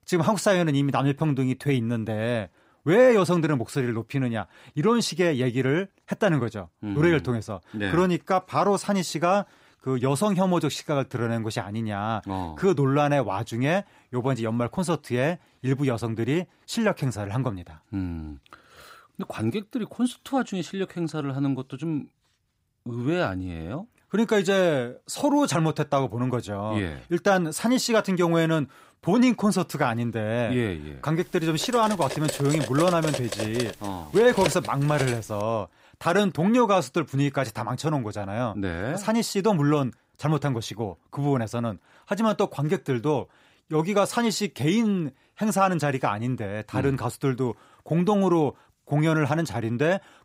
지금 한국 사회는 이미 남녀평등이돼 있는데 왜 여성들의 목소리를 높이느냐 이런 식의 얘기를 했다는 거죠. 노래를 통해서. 음. 네. 그러니까 바로 산희 씨가 그 여성 혐오적 시각을 드러낸 것이 아니냐 어. 그 논란의 와중에 이번 연말 콘서트에 일부 여성들이 실력행사를 한 겁니다. 음. 근데 관객들이 콘서트 와중에 실력행사를 하는 것도 좀 의외 아니에요? 그러니까 이제 서로 잘못했다고 보는 거죠. 예. 일단 산이 씨 같은 경우에는 본인 콘서트가 아닌데 예예. 관객들이 좀 싫어하는 것 같으면 조용히 물러나면 되지. 어. 왜 거기서 막말을 해서 다른 동료 가수들 분위기까지 다 망쳐놓은 거잖아요. 네. 산이 씨도 물론 잘못한 것이고 그 부분에서는 하지만 또 관객들도 여기가 산이 씨 개인 행사하는 자리가 아닌데 다른 네. 가수들도 공동으로 공연을 하는 자리인데